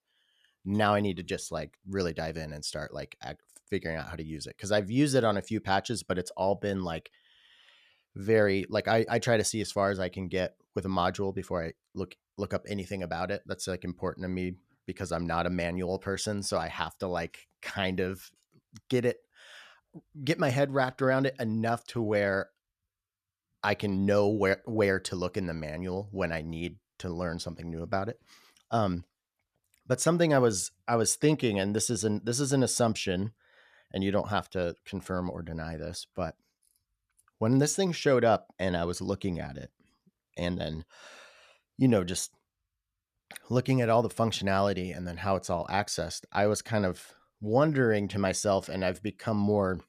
Now I need to just like really dive in and start like act, figuring out how to use it because I've used it on a few patches, but it's all been like very like I I try to see as far as I can get with a module before I look look up anything about it that's like important to me because I'm not a manual person. So I have to like kind of get it get my head wrapped around it enough to where I can know where where to look in the manual when I need to learn something new about it. Um but something I was I was thinking and this is not this is an assumption and you don't have to confirm or deny this, but when this thing showed up and I was looking at it and then you know just looking at all the functionality and then how it's all accessed i was kind of wondering to myself and i've become more